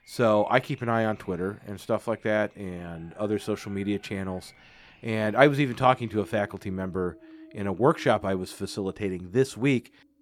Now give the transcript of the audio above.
so i keep an eye on twitter and stuff like that and other social media channels and i was even talking to a faculty member in a workshop i was facilitating this week